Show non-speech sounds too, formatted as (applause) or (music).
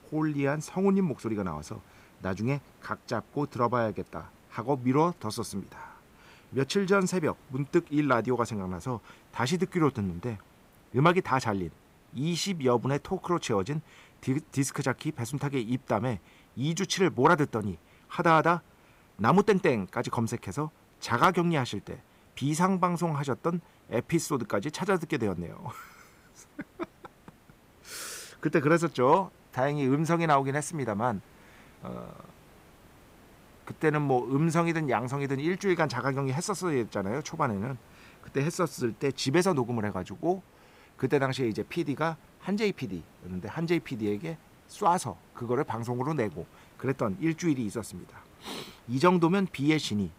홀리한 성우님 목소리가 나와서 나중에 각 잡고 들어봐야겠다 하고 미뤄뒀었습니다 며칠 전 새벽 문득 이 라디오가 생각나서 다시 듣기로 듣는데 음악이 다 잘린 20여분의 토크로 채워진 디, 디스크 잡기 배순탁의 입담에 2주치를 몰아듣더니 하다하다 나무땡땡까지 검색해서 자가격리하실 때 비상방송 하셨던 에피소드까지 찾아 듣게 되었네요 (laughs) 그때 그랬었죠. 다행히 음성이 나오긴 했습니다만, 어 그때는 뭐 음성이든 양성이든 일주일간 자가격리 했었했잖아요 초반에는 그때 했었을 때 집에서 녹음을 해가지고 그때 당시에 이제 P.D.가 한제이 P.D.였는데 한제이 P.D.에게 쏴서 그거를 방송으로 내고 그랬던 일주일이 있었습니다. 이 정도면 비의 신이